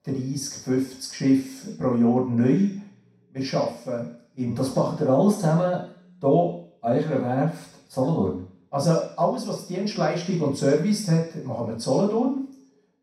30, 50 Schiffe pro Jahr neu. Wir arbeiten... Das macht ihr alles zusammen? Hier, eigene Werft, Solothurn? Also alles, was Dienstleistung und Service hat, machen wir in